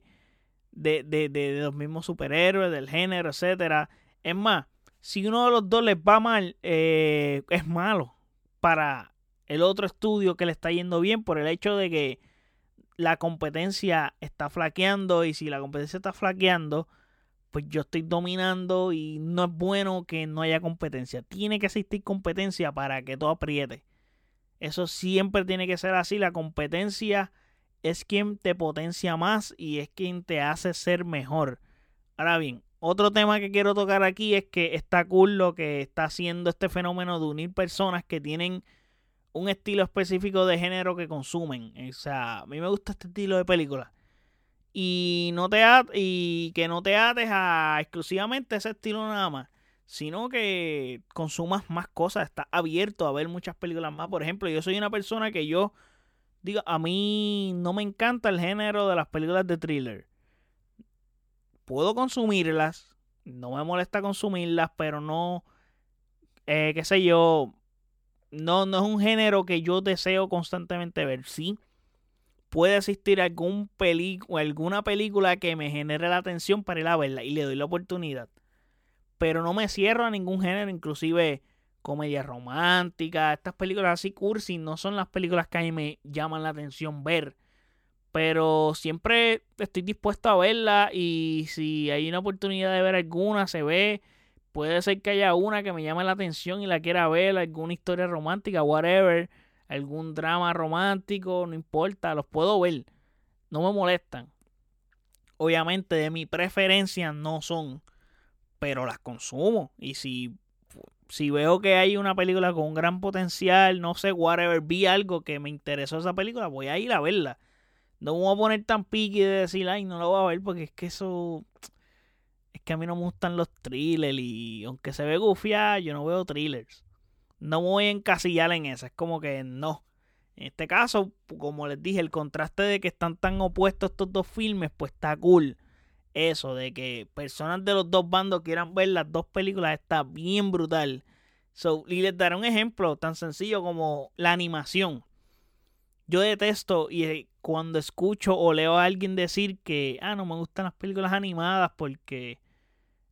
...de, de, de los mismos superhéroes... ...del género, etcétera... ...es más, si uno de los dos les va mal... Eh, ...es malo... ...para el otro estudio que le está yendo bien... ...por el hecho de que... ...la competencia está flaqueando... ...y si la competencia está flaqueando... Pues yo estoy dominando y no es bueno que no haya competencia. Tiene que existir competencia para que todo apriete. Eso siempre tiene que ser así. La competencia es quien te potencia más y es quien te hace ser mejor. Ahora bien, otro tema que quiero tocar aquí es que está cool lo que está haciendo este fenómeno de unir personas que tienen un estilo específico de género que consumen. O sea, a mí me gusta este estilo de película. Y, no te at- y que no te ates a exclusivamente ese estilo nada más, sino que consumas más cosas, estás abierto a ver muchas películas más. Por ejemplo, yo soy una persona que yo, digo, a mí no me encanta el género de las películas de thriller. Puedo consumirlas, no me molesta consumirlas, pero no, eh, qué sé yo, no, no es un género que yo deseo constantemente ver, sí puede asistir peli- alguna película que me genere la atención para ir a verla y le doy la oportunidad pero no me cierro a ningún género inclusive comedia romántica estas películas así cursi no son las películas que a mí me llaman la atención ver pero siempre estoy dispuesto a verla y si hay una oportunidad de ver alguna se ve puede ser que haya una que me llame la atención y la quiera ver alguna historia romántica whatever algún drama romántico, no importa, los puedo ver, no me molestan. Obviamente de mi preferencia no son, pero las consumo. Y si, si veo que hay una película con un gran potencial, no sé, whatever, vi algo que me interesó esa película, voy a ir a verla. No me voy a poner tan piqui de decir, ay, no la voy a ver, porque es que eso, es que a mí no me gustan los thrillers y aunque se ve gufia, yo no veo thrillers. No voy a encasillar en eso, es como que no. En este caso, como les dije, el contraste de que están tan opuestos estos dos filmes, pues está cool. Eso, de que personas de los dos bandos quieran ver las dos películas, está bien brutal. So, y les daré un ejemplo tan sencillo como la animación. Yo detesto, y cuando escucho o leo a alguien decir que, ah, no me gustan las películas animadas porque.